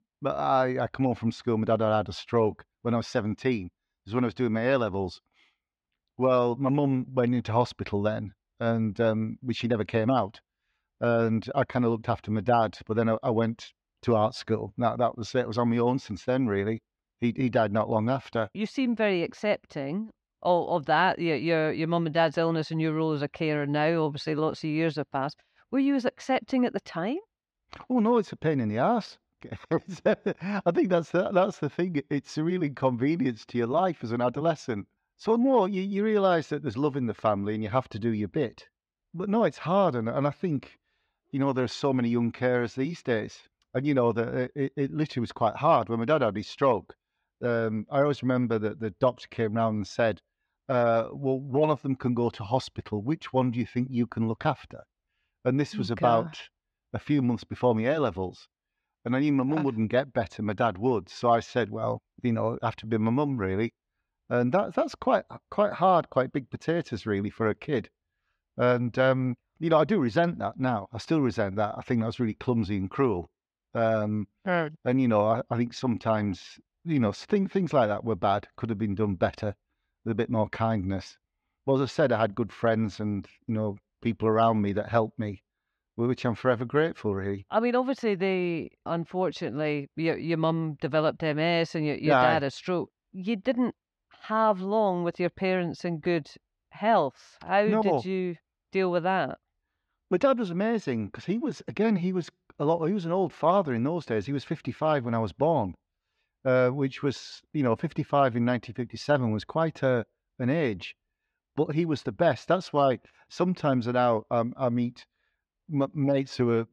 I, I come home from school, my dad had a stroke when I was 17, it was when I was doing my A levels. Well, my mum went into hospital then, and um she never came out. And I kind of looked after my dad, but then I, I went to art school. That, that was it. it. was on my own since then, really. He he died not long after. You seem very accepting all of that. Your, your, your mum and dad's illness and your role as a carer now, obviously lots of years have passed. Were you as accepting at the time? Oh, no, it's a pain in the arse. I think that's the, That's the thing. It's a real inconvenience to your life as an adolescent. So, no, you, you realise that there's love in the family and you have to do your bit. But, no, it's hard. And, and I think, you know, there's so many young carers these days, and, you know, the, it, it literally was quite hard. When my dad had his stroke, um, I always remember that the doctor came round and said, uh, Well, one of them can go to hospital. Which one do you think you can look after? And this was okay. about a few months before my A levels. And I knew my mum wouldn't get better, my dad would. So I said, Well, you know, I have to be my mum, really. And that, that's quite, quite hard, quite big potatoes, really, for a kid. And, um, you know, I do resent that now. I still resent that. I think that was really clumsy and cruel. Um, and you know I, I think sometimes you know thing, things like that were bad could have been done better with a bit more kindness. Well as I said I had good friends and you know people around me that helped me with which I'm forever grateful really. I mean obviously they unfortunately your, your mum developed MS and your, your yeah, dad a stroke. You didn't have long with your parents in good health. How no. did you deal with that? My dad was amazing because he was again he was a lot, he was an old father in those days. He was 55 when I was born, uh, which was, you know, 55 in 1957 was quite a, an age, but he was the best. That's why sometimes I now um, I meet m- mates who are